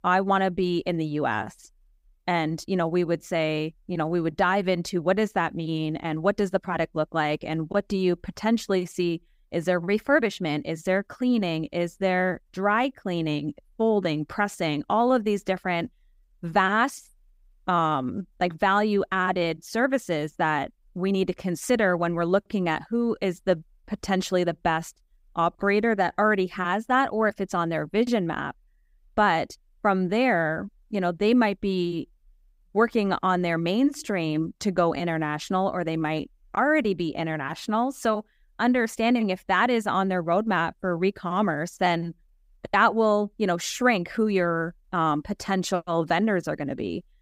i want to be in the us and you know we would say you know we would dive into what does that mean and what does the product look like and what do you potentially see is there refurbishment is there cleaning is there dry cleaning folding pressing all of these different vast um like value added services that we need to consider when we're looking at who is the potentially the best operator that already has that or if it's on their vision map but from there you know they might be working on their mainstream to go international or they might already be international so understanding if that is on their roadmap for e-commerce then that will you know shrink who your um, potential vendors are going to be